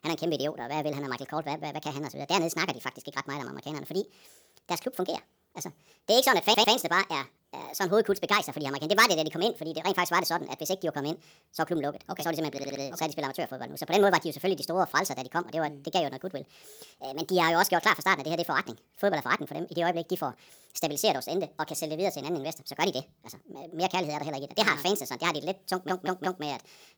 han er en kæmpe idiot, og hvad vil han, og Michael Colt, hvad, hvad, hvad, kan han, og så videre. Dernede snakker de faktisk ikke ret meget om amerikanerne, fordi deres klub fungerer. Altså, det er ikke sådan, at fansene bare er, er sådan hovedkulds for de amerikanere. Det var det, da de kom ind, fordi det, rent faktisk var det sådan, at hvis ikke de var kommet ind, så var klubben lukket. Okay. så er de simpelthen blevet, okay. så de spillet amatørfodbold nu. Så på den måde var de jo selvfølgelig de store frelser, da de kom, og det, var, mm. det gav jo noget goodwill. Men de har jo også gjort klar fra starten, at det her det er forretning. Fodbold er forretning for dem i det øjeblik. De får stabiliseret vores ende og kan sælge det videre til en anden investor. Så gør de det. Altså, mere kærlighed er der heller ikke i det. Det har fansen sådan. Det har de lidt tungt med, at